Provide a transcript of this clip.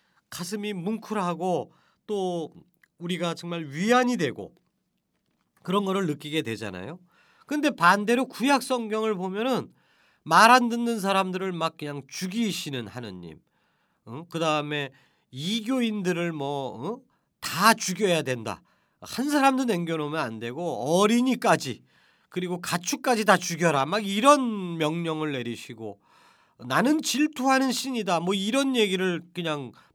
가슴이 뭉클하고 또 우리가 정말 위안이 되고 그런 거를 느끼게 되잖아요. 근데 반대로 구약 성경을 보면은 말안 듣는 사람들을 막 그냥 죽이시는 하느님. 어? 그 다음에 이교인들을 뭐다 어? 죽여야 된다. 한 사람도 남겨놓으면 안 되고 어린이까지. 그리고 가축까지 다 죽여라 막 이런 명령을 내리시고 나는 질투하는 신이다 뭐 이런 얘기를 그냥